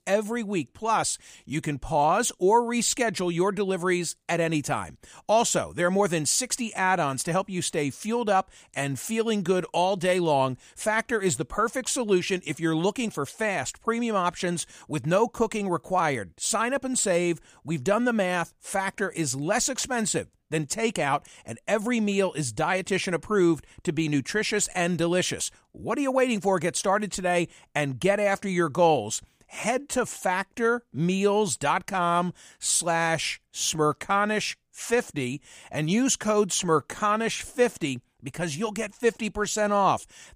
every week. Plus, you can pause or reschedule your deliveries at any time. Also, there are more than 60 add ons to help you stay fueled up and feeling good all day long. Factor is the perfect solution if you're looking for fast, premium options with no cooking required. Sign up and save. We've done the math. Factor is less expensive then take out and every meal is dietitian approved to be nutritious and delicious what are you waiting for get started today and get after your goals head to factormeals.com slash smirkanish50 and use code smirkanish50 because you'll get 50% off